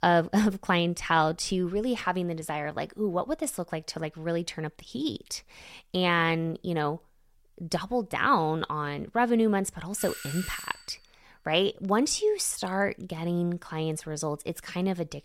of, of clientele to really having the desire of, like, ooh, what would this look like to like really turn up the heat and, you know, double down on revenue months, but also impact, right? Once you start getting clients' results, it's kind of